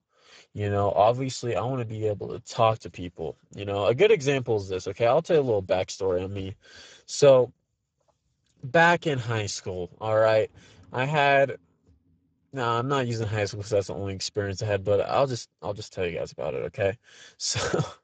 You know, obviously, I want to be able to talk to people. You know, a good example is this, okay? I'll tell you a little backstory on me. So, back in high school, all right, I had. Now, I'm not using high school because that's the only experience I had, but I'll just I'll just tell you guys about it, okay? So